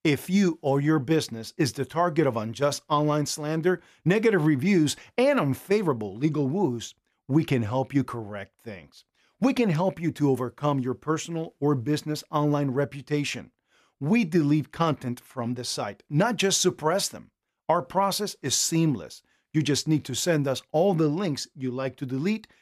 If you or your business is the target of unjust online slander, negative reviews, and unfavorable legal woos, we can help you correct things. We can help you to overcome your personal or business online reputation. We delete content from the site, not just suppress them. Our process is seamless. You just need to send us all the links you like to delete